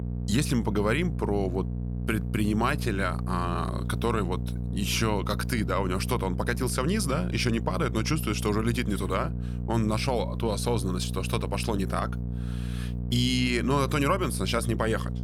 если мы поговорим про вот предпринимателя, который вот еще, как ты, да, у него что-то, он покатился вниз, да, еще не падает, но чувствует, что уже летит не туда. Он нашел ту осознанность, что что-то пошло не так. И, ну, Тони Робинсон сейчас не